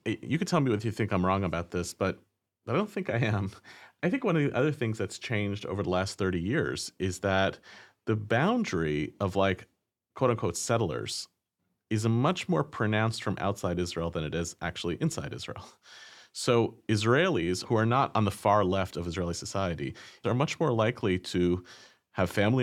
You could tell me if you think I'm wrong about this, but I don't think I am. I think one of the other things that's changed over the last thirty years is that the boundary of like, quote unquote, settlers, is much more pronounced from outside Israel than it is actually inside Israel. So Israelis who are not on the far left of Israeli society are much more likely to have